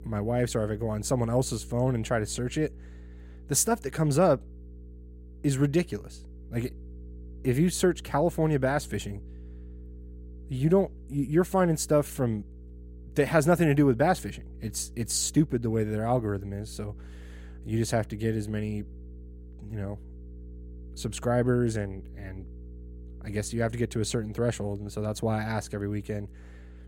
my wife's or if I go on someone else's phone and try to search it, the stuff that comes up is ridiculous. Like, if you search California bass fishing. You don't, you're finding stuff from that has nothing to do with bass fishing. It's, it's stupid the way that their algorithm is. So you just have to get as many, you know, subscribers. And, and I guess you have to get to a certain threshold. And so that's why I ask every weekend